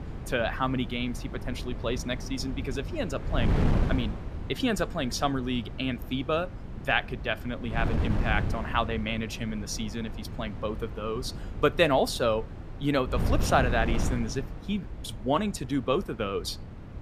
to how many games he potentially plays next season. Because if he ends up playing, I mean, if he ends up playing Summer League and FIBA, that could definitely have an impact on how they manage him in the season if he's playing both of those. But then also, you know, the flip side of that, Ethan, is if he's wanting to do both of those,